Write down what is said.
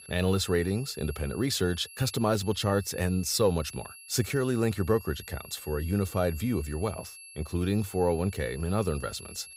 analyst ratings, independent research, custom. Customizable charts and so much more. Securely link your brokerage accounts for a unified view of your wealth, including 401k and other investments.